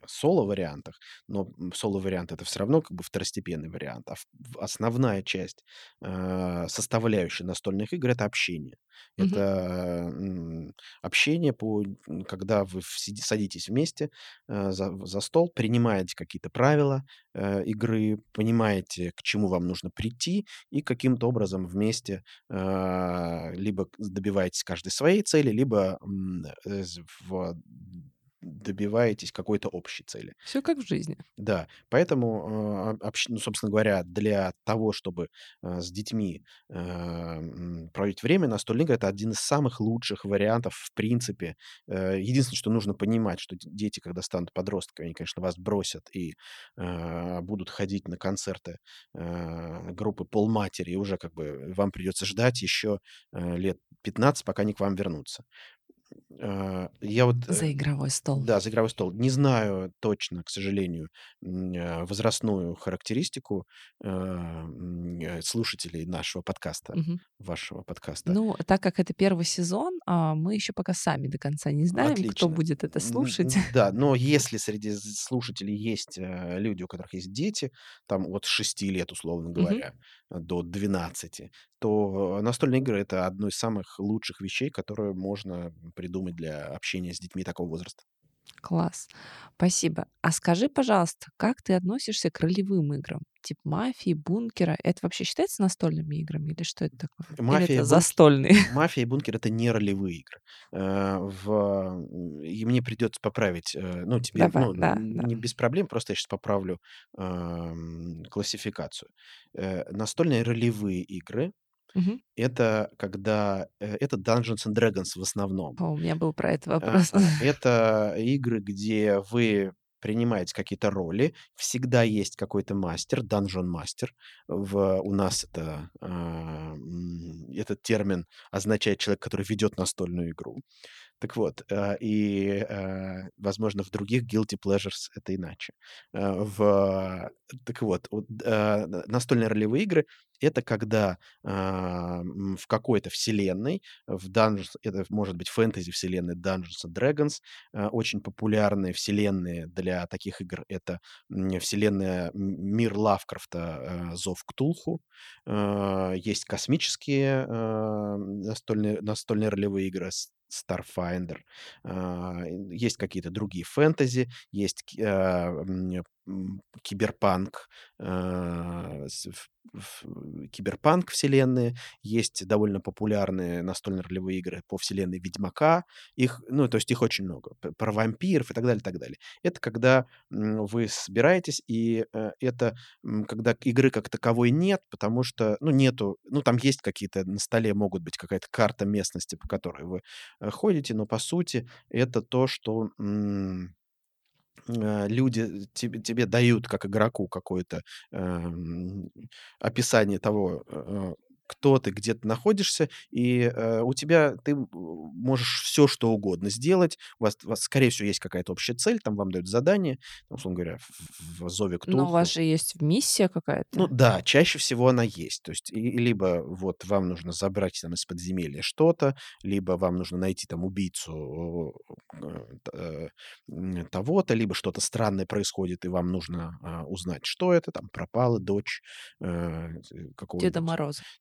соло-вариантах, но соло-вариант это все равно как бы второстепенный вариант. А основная часть составляющей настольных игр это общение. Uh-huh. Это общение, по, когда вы садитесь вместе за, за стол, принимаете какие-то правила игры, понимаете, к чему вам нужно прийти, и каким-то образом вместе либо добиваетесь каждой своей цели, либо... В добиваетесь какой-то общей цели. Все как в жизни. Да. Поэтому, собственно говоря, для того, чтобы с детьми проводить время, настольный игр — это один из самых лучших вариантов в принципе. Единственное, что нужно понимать, что дети, когда станут подростками, они, конечно, вас бросят и будут ходить на концерты группы полматери, и уже как бы вам придется ждать еще лет 15, пока они к вам вернутся. Я вот, за игровой стол. Да, за игровой стол. Не знаю точно, к сожалению, возрастную характеристику слушателей нашего подкаста, угу. вашего подкаста. Ну, так как это первый сезон, мы еще пока сами до конца не знаем, Отлично. кто будет это слушать. Да, но если среди слушателей есть люди, у которых есть дети, там от 6 лет, условно говоря, угу. до 12, то настольные игры ⁇ это одно из самых лучших вещей, которые можно придумать для общения с детьми такого возраста. Класс. Спасибо. А скажи, пожалуйста, как ты относишься к ролевым играм? Типа мафии, бункера. Это вообще считается настольными играми или что это такое? Мафия, или это и, бункер. Застольные? Мафия и бункер это не ролевые игры. В... И мне придется поправить... Ну, тебе Давай, ну, да, не да. без проблем, просто я сейчас поправлю классификацию. Настольные ролевые игры... Это когда это Dungeons and Dragons в основном. О, у меня был про это вопрос. Это игры, где вы принимаете какие-то роли. Всегда есть какой-то мастер данжон мастер. У нас это этот термин означает человек, который ведет настольную игру. Так вот, и, возможно, в других Guilty Pleasures это иначе. В... Так вот, настольные ролевые игры — это когда в какой-то вселенной, в Dungeons, это может быть фэнтези-вселенной Dungeons and Dragons, очень популярные вселенные для таких игр — это вселенная Мир Лавкрафта Зов Ктулху, есть космические настольные, настольные ролевые игры с Starfinder. Uh, есть какие-то другие фэнтези, есть uh, Киберпанк, киберпанк вселенные, есть довольно популярные настольные ролевые игры по вселенной Ведьмака, их, ну, то есть их очень много, про вампиров и так далее, так далее. Это когда вы собираетесь, и это когда игры как таковой нет, потому что, ну, нету, ну, там есть какие-то на столе могут быть какая-то карта местности, по которой вы ходите, но по сути это то, что Люди тебе, тебе дают как игроку какое-то э, описание того, э кто ты, где ты находишься, и э, у тебя ты можешь все что угодно сделать. У вас, у вас, скорее всего, есть какая-то общая цель, там вам дают задание, ну, условно говоря, в, в зове кто. Но у вас же есть миссия какая-то. Ну да, чаще всего она есть. То есть, и, и либо вот вам нужно забрать там из подземелья что-то, либо вам нужно найти там убийцу э, э, того-то, либо что-то странное происходит, и вам нужно э, узнать, что это, там пропала дочь э, э, какого то Деда Мороза.